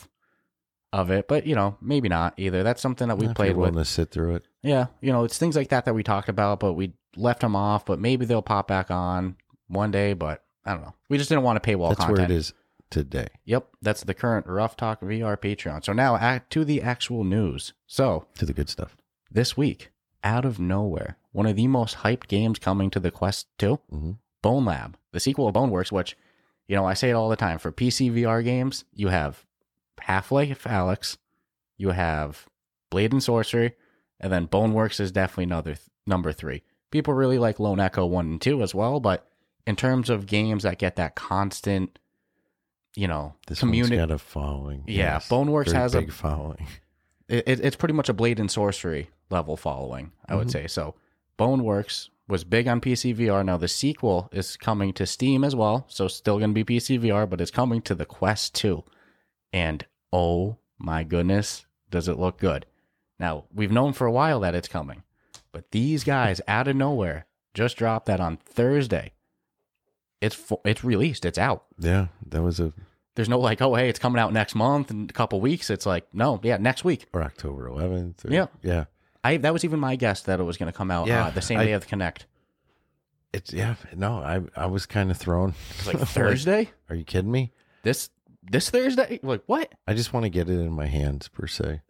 of it, but you know, maybe not either. That's something that we not played with. to sit through it. Yeah, you know, it's things like that that we talked about, but we left them off. But maybe they'll pop back on one day. But I don't know. We just didn't want to paywall. That's content. where it is today. Yep, that's the current rough talk VR Patreon. So now act to the actual news. So, to the good stuff. This week, out of nowhere, one of the most hyped games coming to the Quest 2, mm-hmm. Bone Lab, the sequel of Boneworks, which, you know, I say it all the time for PC VR games, you have Half-Life: Alex, you have Blade and Sorcery, and then Boneworks is definitely another th- number 3. People really like Lone Echo 1 and 2 as well, but in terms of games that get that constant you know, this community following. Yeah, yes. Boneworks Very has big a big following. It, it's pretty much a blade and sorcery level following, I mm-hmm. would say. So Boneworks was big on PC VR. Now the sequel is coming to Steam as well. So still gonna be PC VR, but it's coming to the quest too. And oh my goodness, does it look good? Now we've known for a while that it's coming, but these guys out of nowhere just dropped that on Thursday it's for, it's released it's out yeah that was a there's no like oh hey it's coming out next month and a couple weeks it's like no yeah next week or october 11th or, yeah yeah I that was even my guess that it was going to come out yeah, uh, the same I, day of the connect it's yeah no i, I was kind of thrown it's like, like thursday are you kidding me this this thursday like what i just want to get it in my hands per se